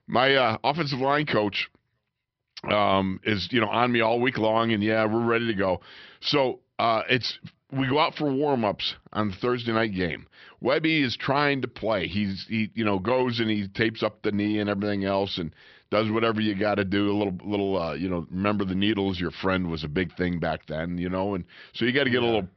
My uh, offensive line coach um, is, you know, on me all week long and yeah, we're ready to go. So uh, it's we go out for warm ups on the Thursday night game. Webby is trying to play. He's he, you know, goes and he tapes up the knee and everything else and does whatever you got to do a little little uh, you know? Remember the needles, your friend was a big thing back then, you know, and so you got to get yeah. a little